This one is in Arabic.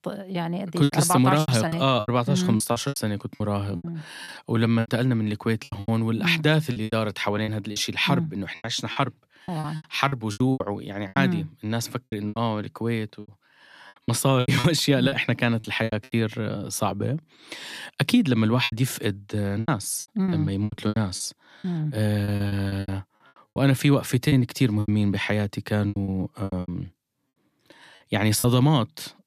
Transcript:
يعني قديش 14 سنه كنت مراهق اه 14 مم. 15 سنه كنت مراهق مم. ولما انتقلنا من الكويت لهون والاحداث اللي دارت حوالين هذا الاشي الحرب انه احنا عشنا حرب طبعا. حرب وجوع يعني عادي مم. الناس فكروا انه اه الكويت و مصاري واشياء لا احنا كانت الحياه كتير صعبه اكيد لما الواحد يفقد ناس لما يموت له ناس وانا في وقفتين كتير مهمين بحياتي كانوا يعني صدمات